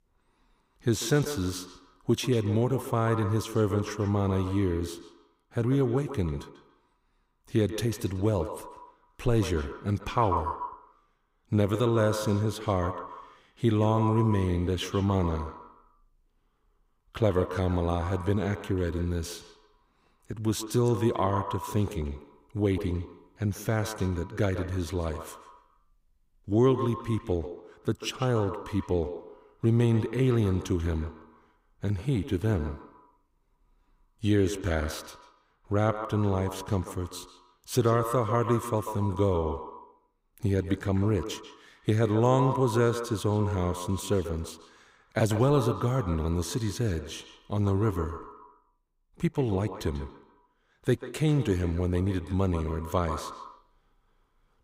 His senses, which he had mortified in his fervent Sramana years, had reawakened. He had tasted wealth, pleasure, and power. Nevertheless, in his heart, he long remained a Sramana. Clever Kamala had been accurate in this. It was still the art of thinking, waiting, and fasting that guided his life. Worldly people, the child people, remained alien to him, and he to them. Years passed. Wrapped in life's comforts, Siddhartha hardly felt them go. He had become rich. He had long possessed his own house and servants, as well as a garden on the city's edge, on the river. People liked him they came to him when they needed money or advice